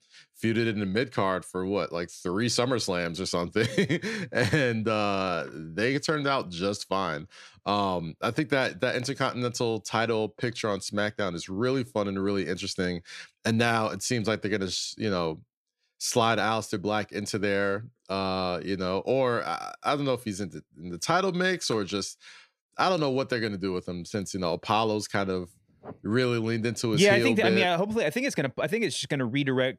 feuded in the mid card for what like three Summerslams or something and uh they turned out just fine um I think that that intercontinental title picture on Smackdown is really fun and really interesting and now it seems like they're gonna sh- you know slide Alistair black into there uh you know or i, I don't know if he's in the, in the title mix or just i don't know what they're gonna do with him since you know apollo's kind of really leaned into his yeah heel i think th- bit. i mean hopefully i think it's gonna i think it's just gonna